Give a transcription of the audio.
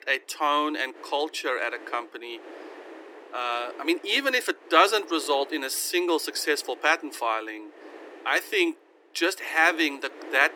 a tone and culture at a company, uh, I mean, even if it doesn't result in a single successful patent filing, I think just having the, that